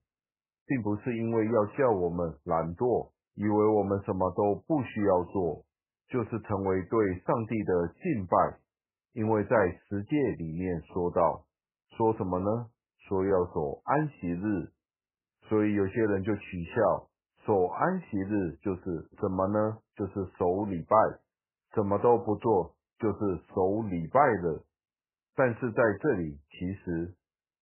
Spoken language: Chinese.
，并不是因为要叫我们懒惰，以为我们什么都不需要做。就是成为对上帝的敬拜，因为在十诫里面说到说什么呢？说要守安息日，所以有些人就取笑守安息日就是什么呢？就是守礼拜，什么都不做就是守礼拜了。但是在这里，其实